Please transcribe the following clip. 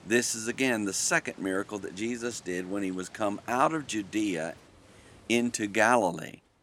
This is again the second miracle that Jesus did when he was come out of Judea into Galilee.